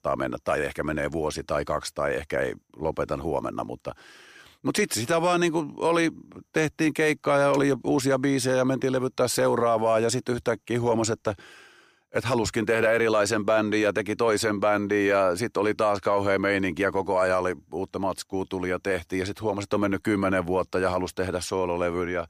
mennä, tai ehkä menee vuosi tai kaksi, tai ehkä ei lopetan huomenna, mutta... mutta sitten sitä vaan niinku oli, tehtiin keikkaa ja oli uusia biisejä ja mentiin levyttää seuraavaa. Ja sitten yhtäkkiä huomasi, että et haluskin tehdä erilaisen bändin ja teki toisen bändin. Ja sitten oli taas kauhea meininki ja koko ajan oli uutta matskua tuli ja tehtiin. Ja sitten huomasi, että on mennyt kymmenen vuotta ja halusi tehdä soololevyn. Ja,